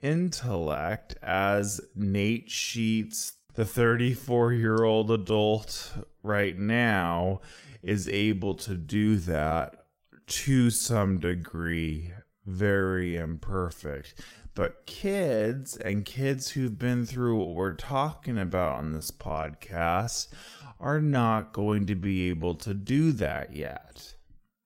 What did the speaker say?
intellect as Nate Sheets, the 34 year old adult right now, is able to do that. To some degree, very imperfect. But kids and kids who've been through what we're talking about on this podcast are not going to be able to do that yet.